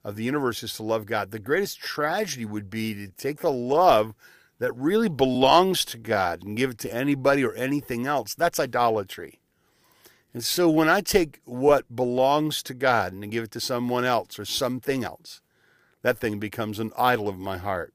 of the universe is to love God. The greatest tragedy would be to take the love that really belongs to God and give it to anybody or anything else. That's idolatry. And so, when I take what belongs to God and I give it to someone else or something else, that thing becomes an idol of my heart.